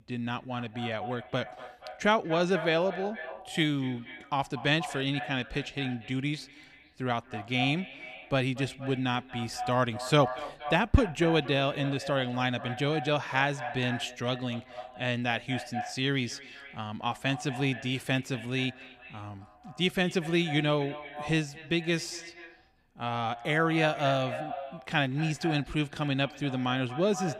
did not want to be at work but trout was available to off the bench for any kind of pitch hitting duties throughout the game but he just would not be starting so that put joe Adele in the starting lineup and joe Adele has been struggling in that houston series um, offensively defensively um, defensively you know his biggest uh, area of kind of needs to improve coming up through the minors was his